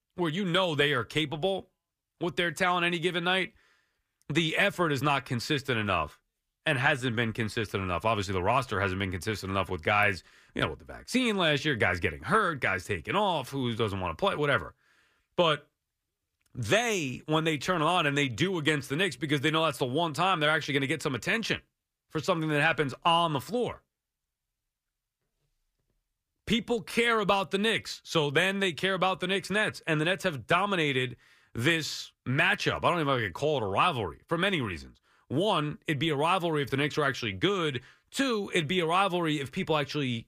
where you know they are capable with their talent any given night. The effort is not consistent enough, and hasn't been consistent enough. Obviously, the roster hasn't been consistent enough with guys. You know, with the vaccine last year, guys getting hurt, guys taking off, who doesn't want to play? Whatever, but. They, when they turn on and they do against the Knicks because they know that's the one time they're actually going to get some attention for something that happens on the floor. People care about the Knicks, so then they care about the Knicks-Nets, and the Nets have dominated this matchup. I don't even know if I could call it a rivalry for many reasons. One, it'd be a rivalry if the Knicks were actually good. Two, it'd be a rivalry if people actually,